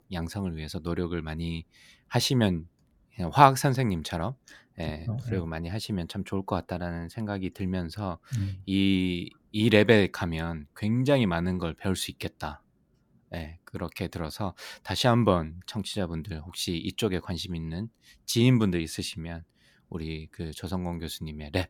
양성을 위해서 노력을 많이 하시면 그냥 화학 선생님처럼 예, 어, 응. 그리고 많이 하시면 참 좋을 것 같다라는 생각이 들면서 이이 음. 이 레벨 가면 굉장히 많은 걸 배울 수 있겠다. 네, 그렇게 들어서 다시 한번 청취자분들 혹시 이쪽에 관심 있는 지인분들 있으시면 우리 그 조성곤 교수님의